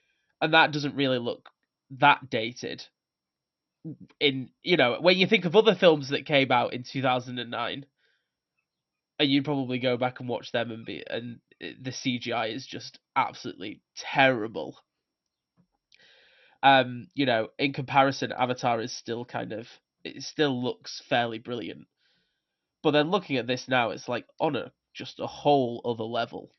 and that doesn't really look that dated in you know when you think of other films that came out in 2009 and you'd probably go back and watch them and be and the cgi is just absolutely terrible um you know in comparison avatar is still kind of it still looks fairly brilliant but then looking at this now it's like on a just a whole other level